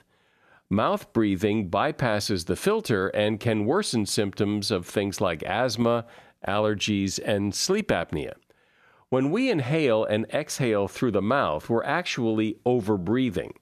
Mouth breathing bypasses the filter and can worsen symptoms of things like asthma, allergies, and sleep apnea. When we inhale and exhale through the mouth, we're actually overbreathing.